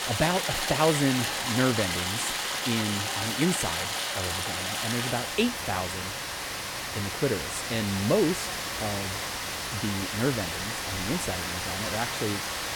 about a thousand nerve endings in on the inside of a vagina, and there's about eight thousand in the clitoris. And most of the nerve endings on the inside of a vagina are actually